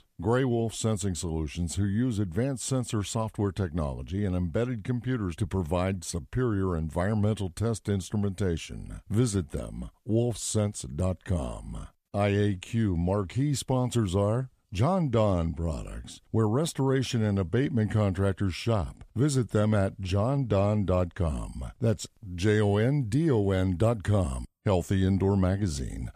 Gray Wolf Sensing Solutions, who use advanced sensor software technology and embedded computers to provide superior environmental test instrumentation, visit them: wolfsense.com. I A Q marquee sponsors are John Don Products, where restoration and abatement contractors shop. Visit them at johndon.com. That's j o n d o n dot com. Healthy Indoor Magazine,